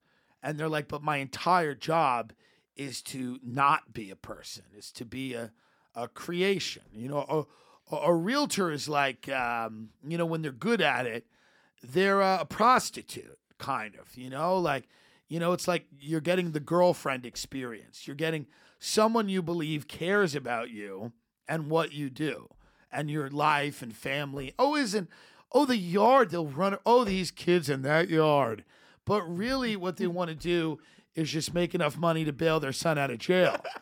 And they're like, "But my entire job." is, is to not be a person is to be a, a creation you know a, a realtor is like um, you know when they're good at it they're a, a prostitute kind of you know like you know it's like you're getting the girlfriend experience you're getting someone you believe cares about you and what you do and your life and family oh isn't oh the yard they'll run oh these kids in that yard but really what they want to do is just make enough money to bail their son out of jail.